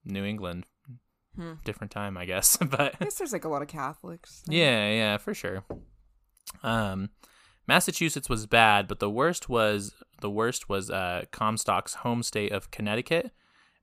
New England, yeah. different time, I guess, but I guess there's like a lot of Catholics, there. yeah, yeah, for sure, um Massachusetts was bad, but the worst was the worst was uh Comstock's home state of Connecticut.